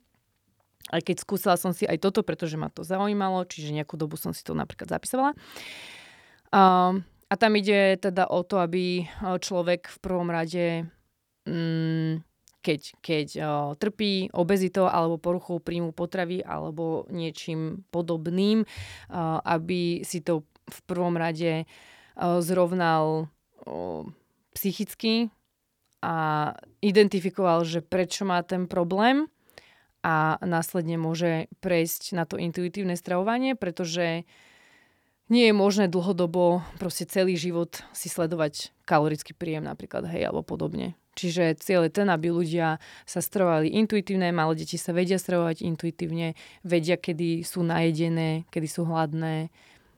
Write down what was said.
Aj keď skúsala som si aj toto, pretože ma to zaujímalo, čiže nejakú dobu som si to napríklad zapisovala. A, a tam ide teda o to, aby človek v prvom rade, keď, keď trpí obezito alebo poruchou príjmu potravy alebo niečím podobným, aby si to v prvom rade zrovnal psychicky a identifikoval, že prečo má ten problém a následne môže prejsť na to intuitívne stravovanie, pretože nie je možné dlhodobo proste celý život si sledovať kalorický príjem napríklad, hej, alebo podobne. Čiže cieľ je ten, aby ľudia sa stravovali intuitívne, malé deti sa vedia stravovať intuitívne, vedia, kedy sú najedené, kedy sú hladné,